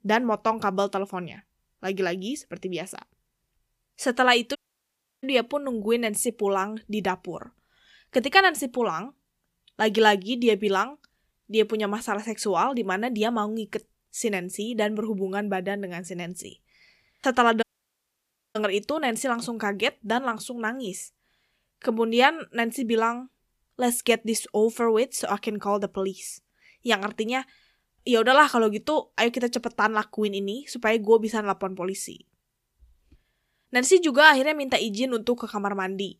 dan motong kabel teleponnya. Lagi-lagi seperti biasa. Setelah itu dia pun nungguin Nancy pulang di dapur. Ketika Nancy pulang, lagi-lagi dia bilang dia punya masalah seksual, di mana dia mau ngikut si Nancy dan berhubungan badan dengan si Nancy. Setelah denger itu Nancy langsung kaget dan langsung nangis. Kemudian Nancy bilang, let's get this over with so I can call the police. Yang artinya, ya udahlah kalau gitu, ayo kita cepetan lakuin ini supaya gue bisa nelfon polisi. Nancy juga akhirnya minta izin untuk ke kamar mandi